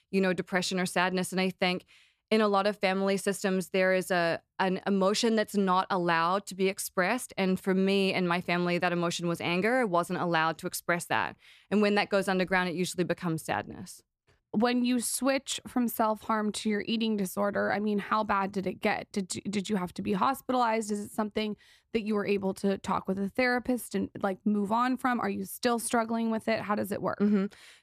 you know, depression or sadness. And I think in a lot of family systems, there is a, an emotion that's not allowed to be expressed. And for me and my family, that emotion was anger. It wasn't allowed to express that. And when that goes underground, it usually becomes sadness when you switch from self harm to your eating disorder i mean how bad did it get did you, did you have to be hospitalized is it something that you were able to talk with a therapist and like move on from are you still struggling with it how does it work mm-hmm.